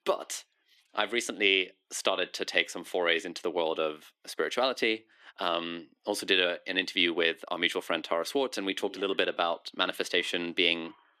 but i've recently started to take some forays into the world of spirituality um also did a, an interview with our mutual friend tara swartz and we talked yeah. a little bit about manifestation being